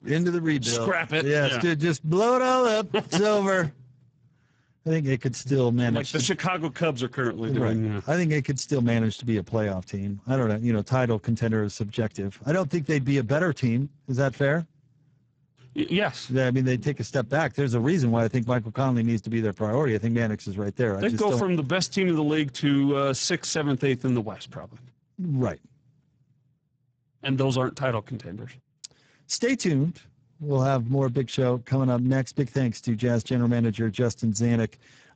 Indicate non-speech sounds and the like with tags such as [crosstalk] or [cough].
oh, into the rebuild. Scrap it. Yes. Yeah, just blow it all up. It's [laughs] over. I think they could still manage. Like the to... Chicago Cubs are currently doing. Right. Yeah. I think they could still manage to be a playoff team. I don't know. You know, title contender is subjective. I don't think they'd be a better team. Is that fair? Y- yes. Yeah, I mean, they'd take a step back. There's a reason why I think Michael Conley needs to be their priority. I think Mannix is right there. they go don't... from the best team in the league to 6th, 7th, 8th in the West probably. Right. And those aren't title contenders. Stay tuned. We'll have more big show coming up next. Big thanks to Jazz General Manager Justin Zanuck uh,